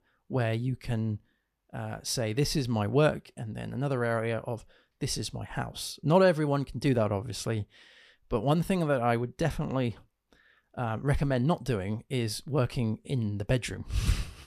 where you can uh, say, This is my work. And then another area of, This is my house. Not everyone can do that, obviously. But one thing that I would definitely uh, recommend not doing is working in the bedroom.